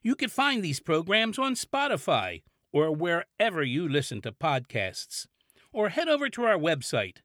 You can find these programs on Spotify or wherever you listen to podcasts, or head over to our website,